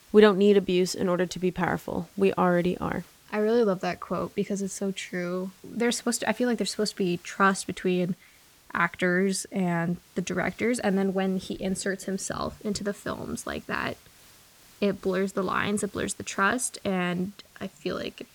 We don't need abuse in order to be powerful. We already are. I really love that quote because it's so true. They're supposed. To, I feel like there's supposed to be trust between actors and the directors. And then when he inserts himself into the films like that, it blurs the lines, it blurs the trust. And I feel like it